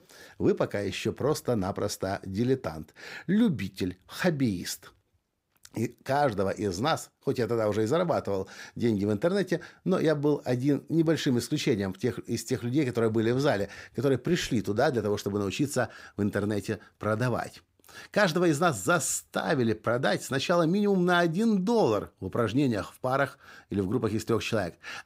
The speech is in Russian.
вы пока еще просто-напросто дилетант, любитель, хоббиист. И каждого из нас, хоть я тогда уже и зарабатывал деньги в интернете, но я был одним небольшим исключением тех, из тех людей, которые были в зале, которые пришли туда для того, чтобы научиться в интернете продавать. Каждого из нас заставили продать сначала минимум на один доллар в упражнениях в парах или в группах из трех человек,